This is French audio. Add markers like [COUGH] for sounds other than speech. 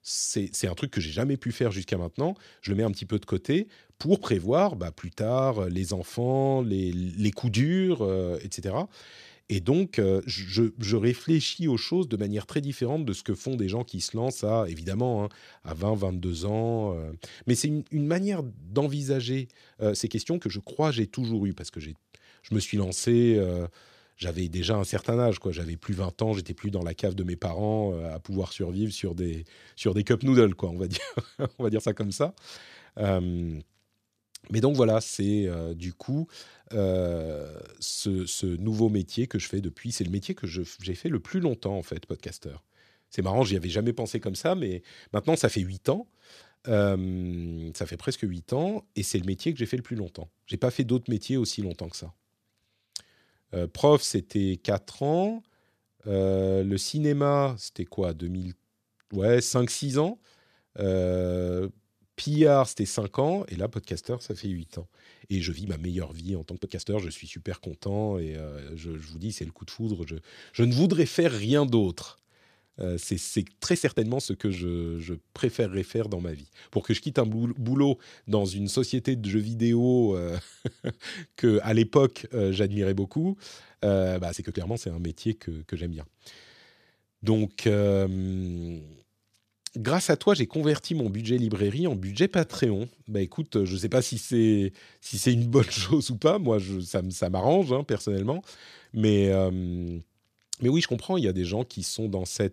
c'est, c'est un truc que j'ai jamais pu faire jusqu'à maintenant je le mets un petit peu de côté pour prévoir bah, plus tard les enfants les, les coups durs euh, etc et donc euh, je, je réfléchis aux choses de manière très différente de ce que font des gens qui se lancent à évidemment hein, à 20 22 ans euh. mais c'est une, une manière d'envisager euh, ces questions que je crois j'ai toujours eu parce que j'ai je me suis lancé euh, j'avais déjà un certain âge, quoi. J'avais plus 20 ans, j'étais plus dans la cave de mes parents à pouvoir survivre sur des, sur des cup noodles, quoi. On va dire, [LAUGHS] on va dire ça comme ça. Euh, mais donc, voilà, c'est euh, du coup euh, ce, ce nouveau métier que je fais depuis. C'est le métier que je, j'ai fait le plus longtemps, en fait, podcaster. C'est marrant, j'y avais jamais pensé comme ça, mais maintenant, ça fait huit ans. Euh, ça fait presque huit ans, et c'est le métier que j'ai fait le plus longtemps. J'ai pas fait d'autres métiers aussi longtemps que ça. Euh, prof, c'était 4 ans. Euh, le cinéma, c'était quoi 2000... ouais, 5-6 ans. Euh, PR, c'était 5 ans. Et là, podcaster, ça fait 8 ans. Et je vis ma meilleure vie en tant que podcaster. Je suis super content. Et euh, je, je vous dis, c'est le coup de foudre. Je, je ne voudrais faire rien d'autre. C'est, c'est très certainement ce que je, je préférerais faire dans ma vie. Pour que je quitte un boulot dans une société de jeux vidéo euh, [LAUGHS] que à l'époque euh, j'admirais beaucoup, euh, bah, c'est que clairement c'est un métier que, que j'aime bien. Donc, euh, grâce à toi, j'ai converti mon budget librairie en budget Patreon. Bah écoute, je ne sais pas si c'est, si c'est une bonne chose ou pas. Moi, je, ça, m, ça m'arrange hein, personnellement, mais euh, mais oui, je comprends, il y a des gens qui sont dans